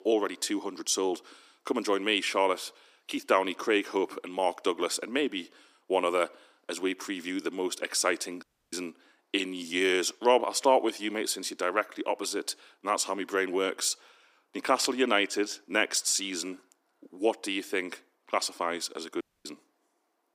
already 200 sold. Come and join me, Charlotte, Keith Downey, Craig Hope, and Mark Douglas, and maybe one other as we preview the most exciting season in years. Rob, I'll start with you, mate, since you're directly opposite, and that's how my brain works. Newcastle United next season. What do you think classifies as a good season?